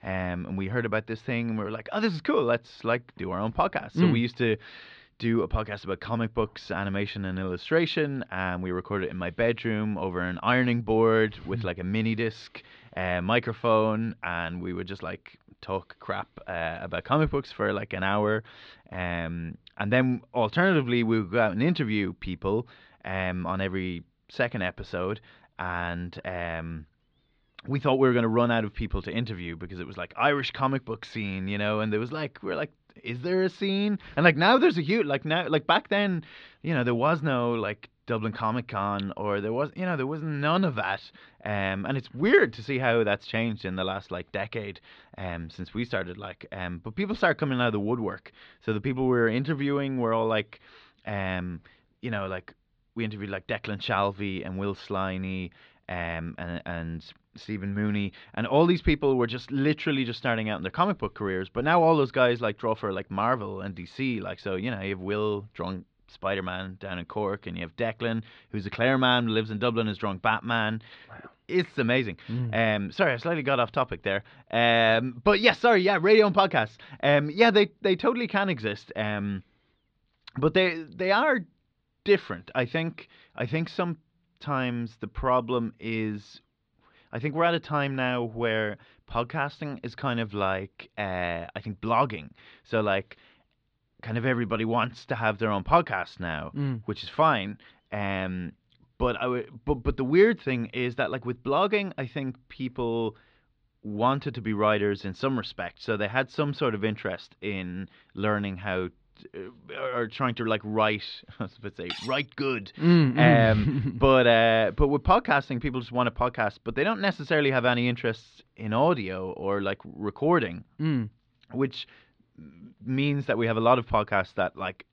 um, and we heard about this thing and we were like oh this is cool let's like do our own podcast mm. so we used to do a podcast about comic books animation and illustration and we recorded it in my bedroom over an ironing board with mm. like a mini disc uh, microphone and we would just like talk crap uh, about comic books for like an hour um, and then alternatively we would go out and interview people um, on every second episode and um, we thought we were going to run out of people to interview because it was like Irish comic book scene, you know. And there was like we're like, is there a scene? And like now there's a huge like now like back then, you know, there was no like Dublin Comic Con or there was you know there was none of that. Um, and it's weird to see how that's changed in the last like decade um, since we started like. Um, but people start coming out of the woodwork. So the people we were interviewing were all like, um, you know, like we interviewed like Declan Shalvey and Will Sliney. Um, and, and Stephen Mooney and all these people were just literally just starting out in their comic book careers but now all those guys like draw for like Marvel and DC like so you know you have Will drawing Spider-Man down in Cork and you have Declan who's a Clare man lives in Dublin is drawing Batman wow. it's amazing mm. um, sorry I slightly got off topic there um, but yeah sorry yeah radio and podcasts um, yeah they they totally can exist um, but they, they are different I think I think some times the problem is i think we're at a time now where podcasting is kind of like uh, i think blogging so like kind of everybody wants to have their own podcast now mm. which is fine um but i would but but the weird thing is that like with blogging i think people wanted to be writers in some respect so they had some sort of interest in learning how to uh, are trying to like write I was about to say write good mm, um, mm. but uh, but with podcasting people just want to podcast but they don't necessarily have any interests in audio or like recording mm. which means that we have a lot of podcasts that like